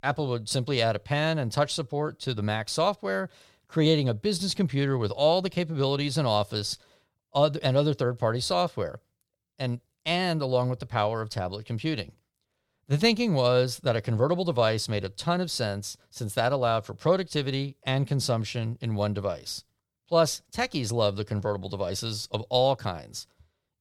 apple would simply add a pen and touch support to the mac software creating a business computer with all the capabilities in office and other third party software and, and along with the power of tablet computing the thinking was that a convertible device made a ton of sense since that allowed for productivity and consumption in one device plus techies love the convertible devices of all kinds